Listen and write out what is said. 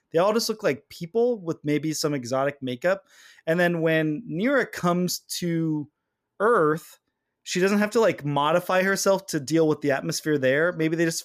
They all just look like people with maybe some exotic makeup. And then when Nira comes to Earth. She doesn't have to like modify herself to deal with the atmosphere there. Maybe they just